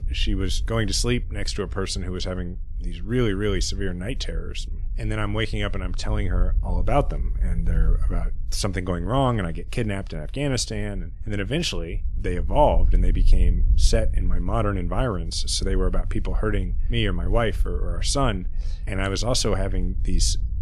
she was going to sleep next to a person who was having. These really, really severe night terrors. And then I'm waking up and I'm telling her all about them. And they're about something going wrong. And I get kidnapped in Afghanistan. And then eventually they evolved and they became set in my modern environs. So they were about people hurting me or my wife or, or our son. And I was also having these